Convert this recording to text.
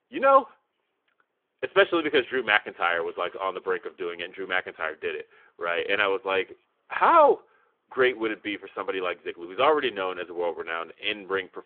you know especially because drew mcintyre was like on the brink of doing it and drew mcintyre did it right and i was like how great would it be for somebody like ziggler who's already known as a world renowned in ring